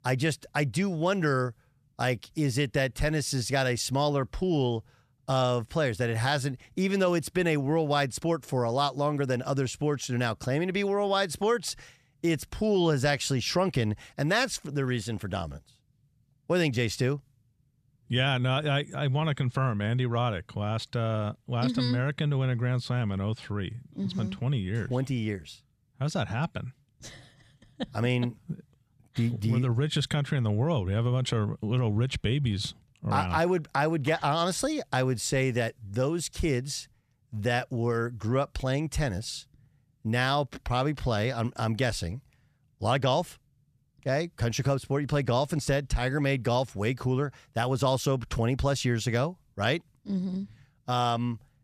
I just, I do wonder like is it that tennis has got a smaller pool of players that it hasn't even though it's been a worldwide sport for a lot longer than other sports that are now claiming to be worldwide sports its pool has actually shrunken and that's the reason for dominance what do you think jay stu yeah no i, I want to confirm andy roddick last uh last mm-hmm. american to win a grand slam in 03 mm-hmm. it's been 20 years 20 years how does that happen i mean Do, do we're you? the richest country in the world. We have a bunch of little rich babies. Around. I, I would, I would get honestly. I would say that those kids that were grew up playing tennis now probably play. I'm, I'm guessing a lot of golf. Okay, country club sport. You play golf instead. Tiger made golf way cooler. That was also 20 plus years ago, right? Mm-hmm. Um,